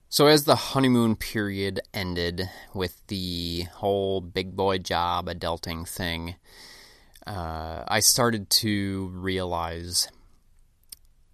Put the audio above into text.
So, as the honeymoon period ended with the whole big boy job, adulting thing, uh, I started to realize,